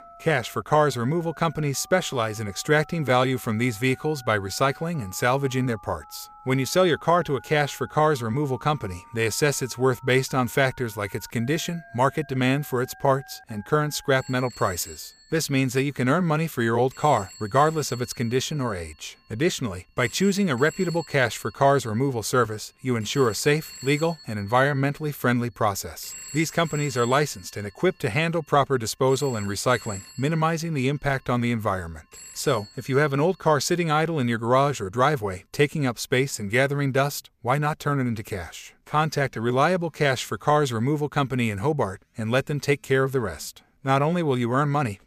Cash for cars removal companies specialize in extracting value from these vehicles by recycling and salvaging their parts. When you sell your car to a cash for cars removal company, they assess its worth based on factors like its condition, market demand for its parts, and current scrap metal prices. This means that you can earn money for your old car, regardless of its condition or age. Additionally, by choosing a reputable cash for cars removal service, you ensure a safe, legal, and environmentally friendly process. These companies are licensed and equipped to handle proper disposal and recycling, minimizing the impact on the environment. So, if you have an old car sitting idle in your garage or driveway, taking up space and gathering dust, why not turn it into cash? Contact a reliable cash for cars removal company in Hobart and let them take care of the rest. Not only will you earn money,